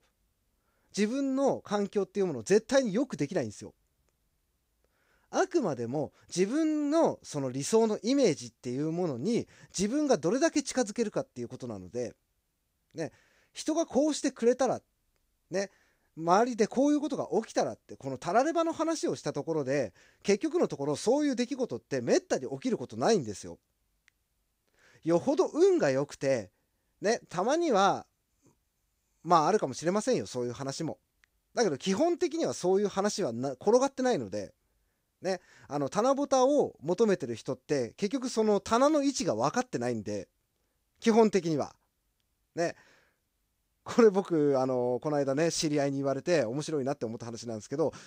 。自分のの環境っていいうものを絶対に良くでできないんですよあくまでも自分のその理想のイメージっていうものに自分がどれだけ近づけるかっていうことなのでね人がこうしてくれたらね周りでこういうことが起きたらってこのたられバの話をしたところで結局のところそういう出来事ってめったに起きることないんですよ。よほど運が良くて、ね、たまにはまああるかもしれませんよそういう話も。だけど基本的にはそういう話はな転がってないのでねあの棚ぼたを求めてる人って結局その棚の位置が分かってないんで基本的には。ねこれ僕、あのー、この間ね知り合いに言われて面白いなって思った話なんですけど